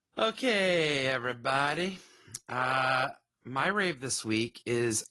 okay, everybody. Uh, my rave this week is